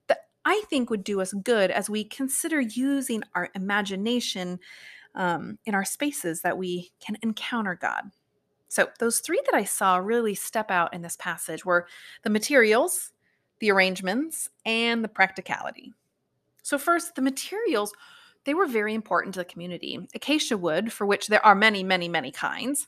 that I think would do us good as we consider using our imagination um, in our spaces that we can encounter God. So, those three that I saw really step out in this passage were the materials, the arrangements, and the practicality. So, first, the materials, they were very important to the community. Acacia wood, for which there are many, many, many kinds,